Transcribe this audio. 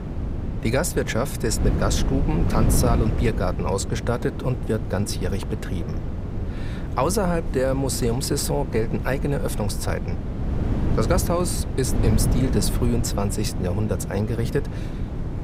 Die Gastwirtschaft ist mit Gaststuben, Tanzsaal und Biergarten ausgestattet und wird ganzjährig betrieben. Außerhalb der Museumssaison gelten eigene Öffnungszeiten. Das Gasthaus ist im Stil des frühen 20. Jahrhunderts eingerichtet,